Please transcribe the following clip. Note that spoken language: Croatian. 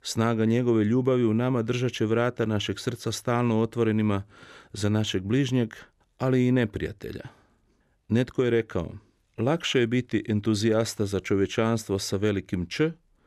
snaga njegove ljubavi u nama držat će vrata našeg srca stalno otvorenima za našeg bližnjeg, ali i neprijatelja. Netko je rekao, lakše je biti entuzijasta za čovečanstvo sa velikim Č,